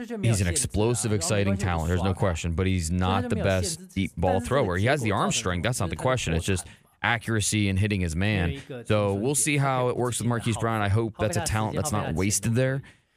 he's an explosive, exciting talent. There's no question. But he's not the best deep ball thrower. He has the arm strength. That's not the question. It's just accuracy and hitting his man. So we'll see how it works with Marquise Brown. I hope that's a talent that's not wasted there.